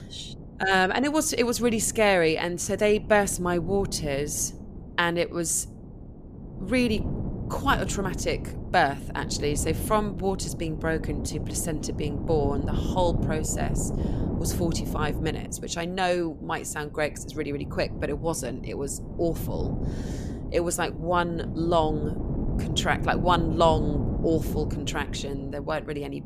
Um, and it was it was really scary. And so they burst my waters, and it was really quite a traumatic birth, actually. So from waters being broken to placenta being born, the whole process was forty five minutes, which I know might sound great because it's really really quick, but it wasn't. It was awful. It was like one long. Contract like one long, awful contraction. There weren't really any